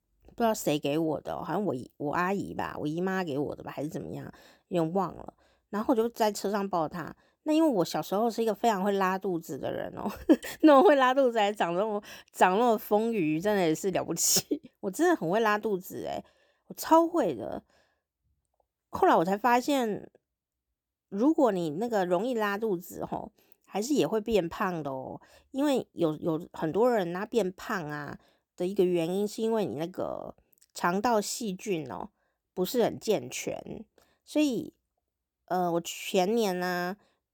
不知道谁给我的、哦，好像我我阿姨吧，我姨妈给我的吧，还是怎么样，有点忘了。然后我就在车上抱着它。那因为我小时候是一个非常会拉肚子的人哦、喔，那我会拉肚子还长那种长那么丰腴，真的也是了不起。我真的很会拉肚子诶、欸、我超会的。后来我才发现，如果你那个容易拉肚子哈、喔，还是也会变胖的哦、喔。因为有有很多人他变胖啊的一个原因，是因为你那个肠道细菌哦、喔、不是很健全，所以呃，我前年呢、啊。